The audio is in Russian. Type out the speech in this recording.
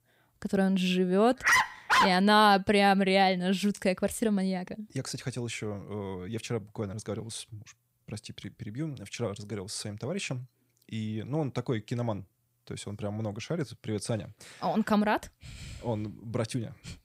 в которой он живет. И она прям реально жуткая квартира маньяка. Я, кстати, хотел еще... Я вчера буквально разговаривал с... Прости, перебью. Я вчера разговаривал со своим товарищем. И, ну, он такой киноман. То есть он прям много шарит. Привет, Саня. А он комрад? Он братюня.